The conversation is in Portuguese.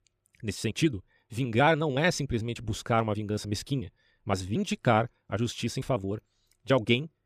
Nesse sentido, vingar não é simplesmente buscar uma vingança mesquinha, mas vindicar a justiça em favor de alguém